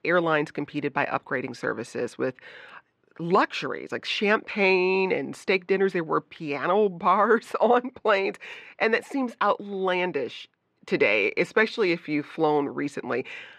airlines competed by upgrading services with luxuries like champagne and steak dinners. There were piano bars on planes. And that seems outlandish. Today, especially if you've flown recently.